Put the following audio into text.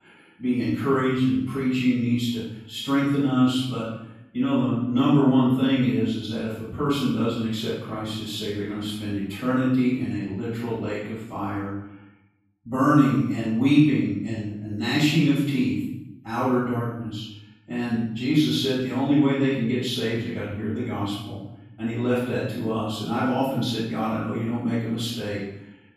be encouraged. And preaching needs to strengthen us. But you know, the number one thing is is that if a person doesn't accept Christ as Savior, they're going to spend eternity in a literal lake of fire, burning and weeping and gnashing of teeth, outer darkness. And Jesus said the only way they can get saved is they got to hear the gospel. And he left that to us. And I've often said, God, I know you don't make a mistake,